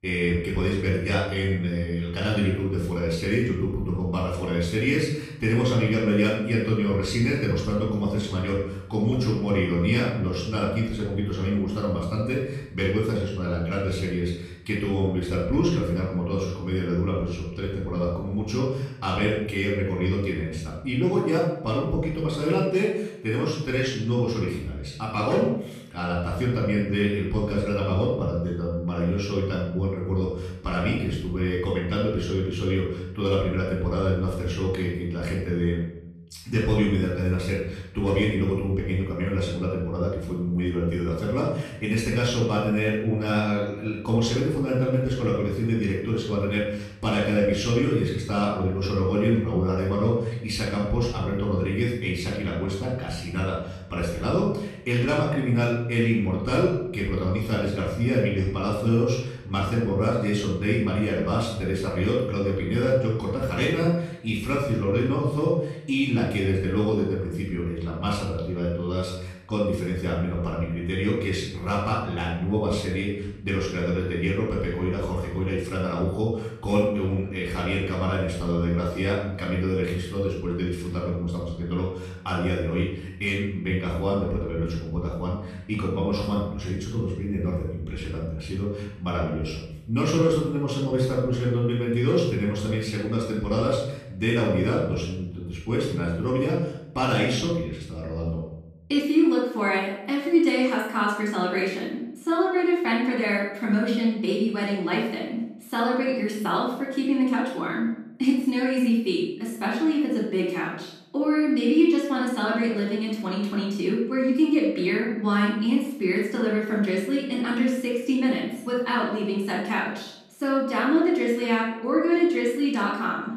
eh, que podéis ver ya en eh, el canal de Youtube de Fuera de Series youtube.com barra de Series tenemos a Miguel Reyán y Antonio Resines demostrando cómo hacerse mayor con mucho humor y e ironía, los nada, 15 segundos a mí me gustaron bastante. Vergüenzas es una de las grandes series que tuvo Movistar Plus, que al final, como todas sus comedias, le duran pues eso, tres temporadas como mucho, a ver qué recorrido tiene esta. Y luego, ya para un poquito más adelante, tenemos tres nuevos originales. Apagón, adaptación también del de podcast Gran Apagón, para de tan maravilloso y tan buen recuerdo para mí, que estuve comentando episodio episodio toda la primera temporada en un after show que, que la gente de de Podium y de Alcadena Ser, tuvo bien y luego tuvo un pequeño cambio en la segunda temporada que fue muy divertido de hacerla, en este caso va a tener una, como se vende fundamentalmente es con la colección de directores que va a tener para cada episodio y es que está Rodrigo Sorogoyen, Raúl Arevaro Isa Campos, Alberto Rodríguez e Isaac y la Cuesta, casi nada para este lado el drama criminal El Inmortal que protagoniza a Alex García Emilio Palazos, Marcel Borrás Jason Day, María Herbaz, Teresa Riot Claudia Pineda, John Cortázar Arena y Francis Lorenzo y la que desde luego, desde el principio, es la más atractiva de todas, con diferencia al menos para mi criterio, que es Rapa, la nueva serie de los creadores de Hierro, Pepe Coira, Jorge Coira y Fran Araujo, con un eh, Javier Cámara en estado de gracia, cambiando de registro después de disfrutarlo como estamos haciéndolo a día de hoy en Venga Juan, después de haberlo hecho con Bota Juan y con Vamos Juan. Los he dicho todos bien y en orden, impresionante, ha sido maravilloso. No solo esto tenemos en Movistar Plus en el 2022, tenemos también segundas temporadas de la unidad, dos minutos después, If you look for it, every day has cause for celebration. Celebrate a friend for their promotion baby wedding life thing. Celebrate yourself for keeping the couch warm. It's no easy feat, especially if it's a big couch. Or maybe you just want to celebrate living in 2022, where you can get beer, wine, and spirits delivered from Drizzly in under 60 minutes without leaving said couch. So download the Drizzly app or go to Drizzly.com.